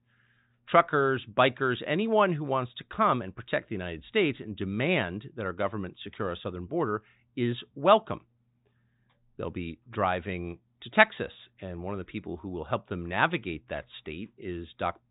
Truckers, bikers, anyone who wants to come and protect the United States and demand that our government secure our southern border is welcome. They'll be driving. To Texas, and one of the people who will help them navigate that state is Doc